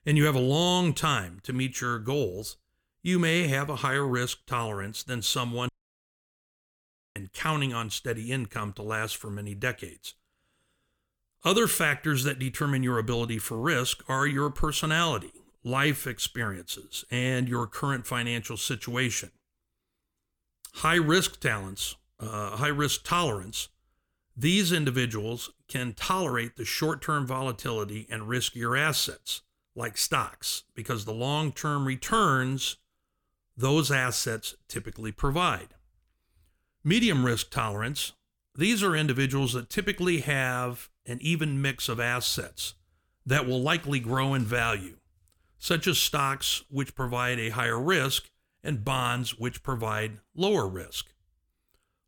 and you have a long time to meet your goals, You may have a higher risk tolerance than someone and counting on steady income to last for many decades. Other factors that determine your ability for risk are your personality, life experiences, and your current financial situation. High risk talents, uh, high risk tolerance, these individuals can tolerate the short term volatility and riskier assets like stocks because the long term returns. Those assets typically provide. Medium risk tolerance. These are individuals that typically have an even mix of assets that will likely grow in value, such as stocks which provide a higher risk and bonds which provide lower risk.